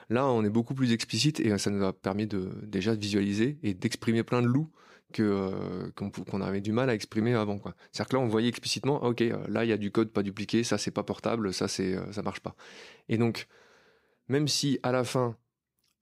là on est beaucoup plus explicite et ça nous a permis de déjà de visualiser et d'exprimer plein de loups que euh, qu'on, qu'on avait du mal à exprimer avant quoi. C'est-à-dire que là on voyait explicitement, ok, là il y a du code pas dupliqué, ça c'est pas portable, ça c'est euh, ça marche pas. Et donc même si à la fin